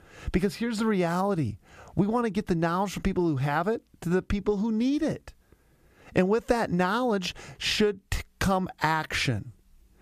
because here's the reality we want to get the knowledge from people who have it to the people who need it and with that knowledge should t- come action